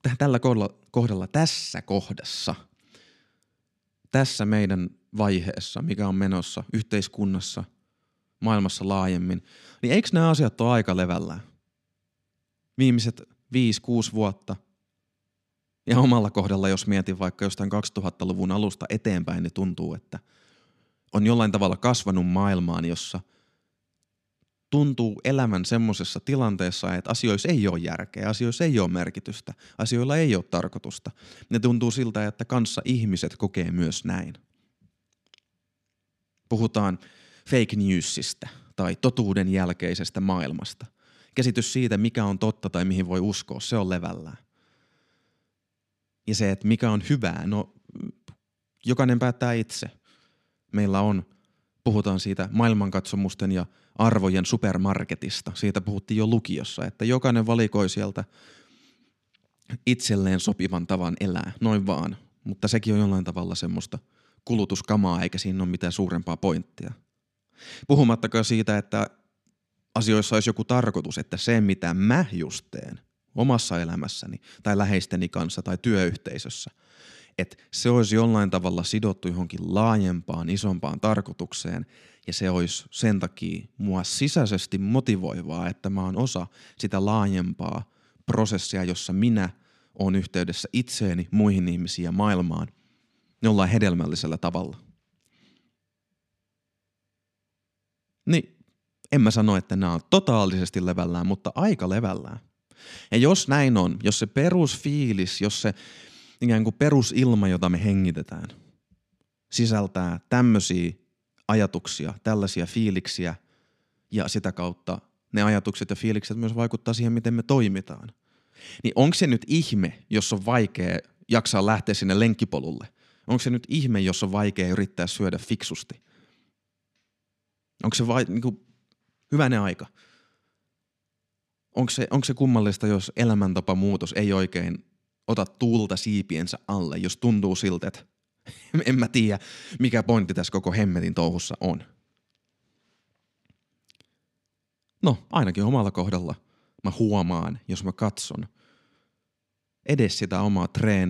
t- tällä kohdalla, kohdalla tässä kohdassa, tässä meidän vaiheessa, mikä on menossa yhteiskunnassa, maailmassa laajemmin, niin eikö nämä asiat ole aika levällään? Viimeiset viisi, kuusi vuotta. Ja omalla kohdalla, jos mietin vaikka jostain 2000-luvun alusta eteenpäin, niin tuntuu, että on jollain tavalla kasvanut maailmaan, jossa tuntuu elämän semmoisessa tilanteessa, että asioissa ei ole järkeä, asioissa ei ole merkitystä, asioilla ei ole tarkoitusta. Ne tuntuu siltä, että kanssa ihmiset kokee myös näin. Puhutaan fake newsistä tai totuuden jälkeisestä maailmasta. Käsitys siitä, mikä on totta tai mihin voi uskoa, se on levällään. Ja se, että mikä on hyvää, no, jokainen päättää itse. Meillä on, puhutaan siitä maailmankatsomusten ja arvojen supermarketista. Siitä puhuttiin jo lukiossa, että jokainen valikoi sieltä itselleen sopivan tavan elää, noin vaan. Mutta sekin on jollain tavalla semmoista kulutuskamaa, eikä siinä ole mitään suurempaa pointtia. Puhumattakaan siitä, että asioissa olisi joku tarkoitus, että se mitä mä just teen omassa elämässäni tai läheisteni kanssa tai työyhteisössä, että se olisi jollain tavalla sidottu johonkin laajempaan, isompaan tarkoitukseen ja se olisi sen takia mua sisäisesti motivoivaa, että mä oon osa sitä laajempaa prosessia, jossa minä on yhteydessä itseeni, muihin ihmisiin ja maailmaan jollain hedelmällisellä tavalla. Niin, en mä sano, että nämä on totaalisesti levällään, mutta aika levällään. Ja jos näin on, jos se perusfiilis, jos se ikään kuin perusilma, jota me hengitetään, sisältää tämmöisiä ajatuksia, tällaisia fiiliksiä. Ja sitä kautta ne ajatukset ja fiilikset myös vaikuttaa siihen, miten me toimitaan. niin onko se nyt ihme, jos on vaikea jaksaa lähteä sinne lenkkipolulle? Onko se nyt ihme, jos on vaikea yrittää syödä fiksusti? Onko se vai? Niin Hyvänä aika. Onko se, onko se kummallista, jos muutos ei oikein ota tuulta siipiensä alle, jos tuntuu siltä, että en mä tiedä, mikä pointti tässä koko hemmetin touhussa on. No, ainakin omalla kohdalla mä huomaan, jos mä katson edes sitä omaa